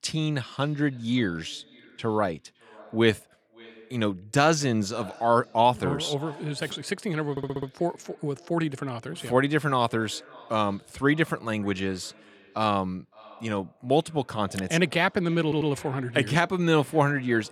hundred years to write, with. You know, dozens of our authors. Over, over it's actually 1600 for, for, with 40 different authors. Yeah. Forty different authors, um, three different languages. Um, you know, multiple continents and a gap in the middle of 400. years. A gap in the middle of 400 years,